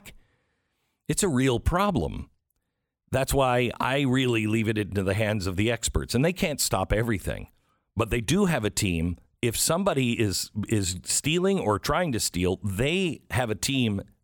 It's a real problem that's why i really leave it into the hands of the experts and they can't stop everything but they do have a team if somebody is, is stealing or trying to steal they have a team